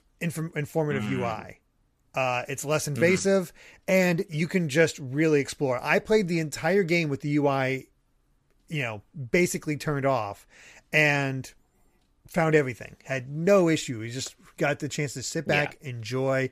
informative Mm -hmm. UI. Uh, It's less invasive, Mm -hmm. and you can just really explore. I played the entire game with the UI, you know, basically turned off and found everything. Had no issue. We just got the chance to sit back, enjoy,